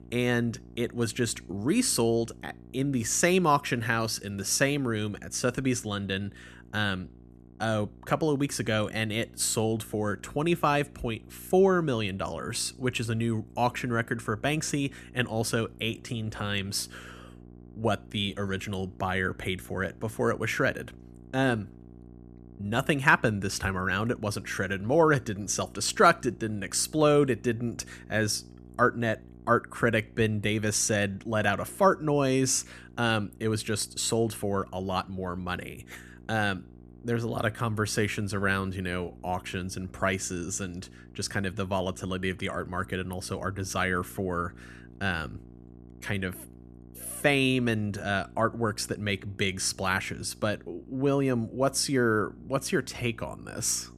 And it was just resold in the same auction house in the same room at Sotheby's London um, a couple of weeks ago. And it sold for $25.4 million, which is a new auction record for Banksy and also 18 times what the original buyer paid for it before it was shredded. Um nothing happened this time around it wasn't shredded more it didn't self-destruct it didn't explode it didn't as artnet art critic ben davis said let out a fart noise um, it was just sold for a lot more money um, there's a lot of conversations around you know auctions and prices and just kind of the volatility of the art market and also our desire for um, kind of fame and uh, artworks that make big splashes but william what's your what's your take on this